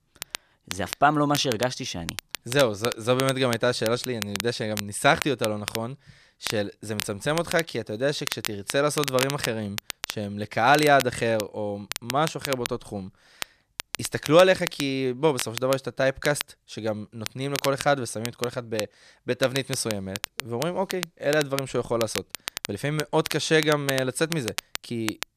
זה אף פעם לא מה שהרגשתי שאני. זהו, זו, זו, זו באמת גם הייתה השאלה שלי, אני יודע שגם ניסחתי אותה לא נכון, שזה מצמצם אותך, כי אתה יודע שכשתרצה לעשות דברים אחרים, שהם לקהל יעד אחר, או משהו אחר באותו תחום, יסתכלו עליך, כי בוא, בסופו של דבר יש את הטייפקאסט, שגם נותנים לכל אחד ושמים את כל אחד בתבנית מסוימת, ואומרים, אוקיי, אלה הדברים שהוא יכול לעשות. ולפעמים מאוד קשה גם uh, לצאת מזה, כי